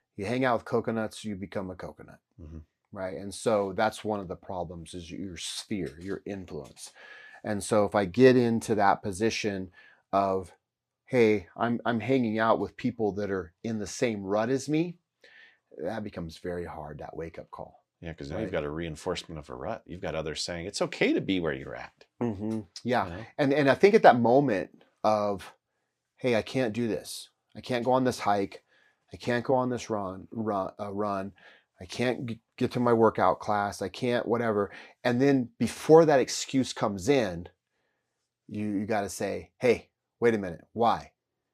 you hang out with coconuts, you become a coconut. Mm-hmm. Right, and so that's one of the problems: is your sphere, your influence. And so, if I get into that position of, "Hey, I'm I'm hanging out with people that are in the same rut as me," that becomes very hard. That wake up call. Yeah, because right? now you've got a reinforcement of a rut. You've got others saying it's okay to be where you're at. Mm-hmm. Yeah, you know? and and I think at that moment of, "Hey, I can't do this. I can't go on this hike. I can't go on this run. Run. Uh, run. I can't." G- Get to my workout class, I can't, whatever. And then before that excuse comes in, you, you gotta say, hey, wait a minute, why?